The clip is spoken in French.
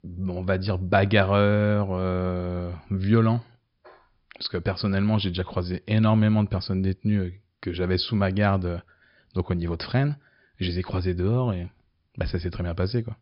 on va dire bagarreur, euh, violent. Parce que personnellement, j'ai déjà croisé énormément de personnes détenues que j'avais sous ma garde, donc au niveau de freine. Je les ai croisées dehors et bah, ça s'est très bien passé quoi.